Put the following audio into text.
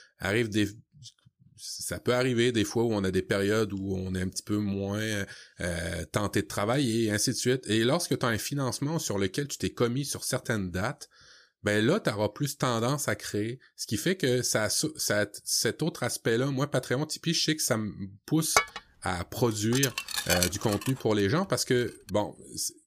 arrivent. des. ça peut arriver des fois où on a des périodes où on est un petit peu moins euh, tenté de travailler, et ainsi de suite. Et lorsque tu as un financement sur lequel tu t'es commis sur certaines dates, ben là, tu auras plus tendance à créer. Ce qui fait que ça, ça cet autre aspect-là, moi, Patreon, je sais que ça me pousse à produire euh, du contenu pour les gens, parce que, bon... C'est,